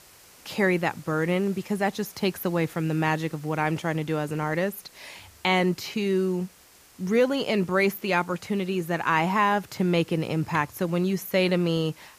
carry that burden because that just takes away from the magic of what i'm trying to do as an artist and to really embrace the opportunities that I have to make an impact. So when you say to me